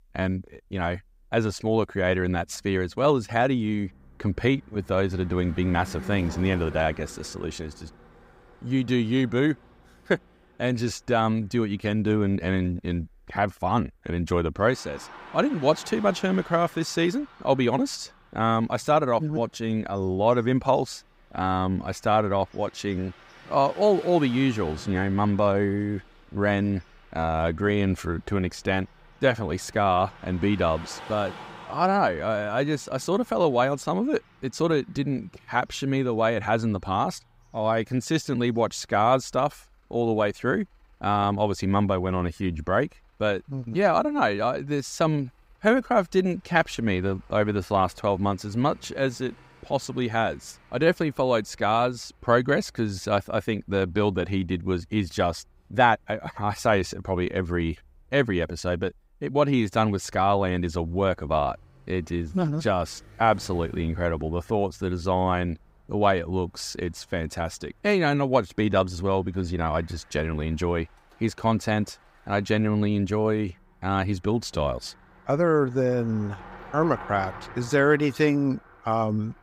And you know, as a smaller creator in that sphere as well, is how do you compete with those that are doing big massive things? In the end of the day, I guess the solution is just you do you, boo, and just um do what you can do, and and in, in have fun and enjoy the process. I didn't watch too much Hermitcraft this season, I'll be honest. Um, I started off watching a lot of Impulse. Um, I started off watching uh, all, all the usuals, you know, Mumbo, Ren, uh, Green for to an extent, definitely Scar and B-dubs, but I don't know, I, I just, I sort of fell away on some of it. It sort of didn't capture me the way it has in the past. I consistently watched Scar's stuff all the way through. Um, obviously Mumbo went on a huge break. But yeah, I don't know. I, there's some Herocraft didn't capture me the, over this last 12 months as much as it possibly has. I definitely followed Scar's progress because I, th- I think the build that he did was is just that. I, I say this probably every every episode, but it, what he has done with Scarland is a work of art. It is uh-huh. just absolutely incredible. The thoughts, the design, the way it looks, it's fantastic. And, you know, and I watched B Dub's as well because you know I just genuinely enjoy his content. And I genuinely enjoy uh, his build styles. Other than HermaCraft, is there anything um,